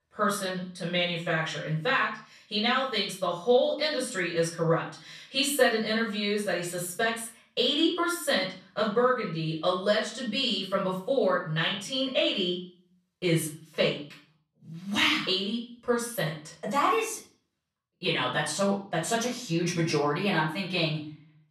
person to manufacture. In fact, he now thinks the whole industry is corrupt. He said in interviews that he suspects 80% of Burgundy, alleged to be from before 1980, is fake wow 80% that is you know that's so that's such a huge majority and i'm thinking